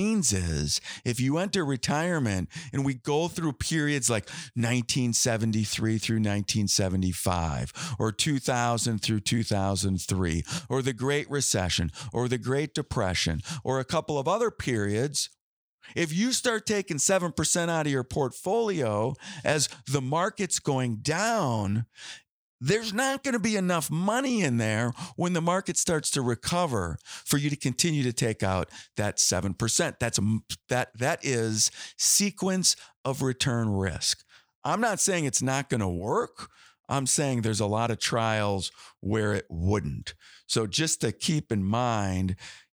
is if you enter retirement and we go through periods like 1973 through 1975, or 2000 through 2003, or the Great Recession, or the Great Depression, or a couple of other periods, if you start taking 7% out of your portfolio as the market's going down, there's not going to be enough money in there when the market starts to recover for you to continue to take out that seven percent. That's that that is sequence of return risk. I'm not saying it's not gonna work. I'm saying there's a lot of trials where it wouldn't. So just to keep in mind.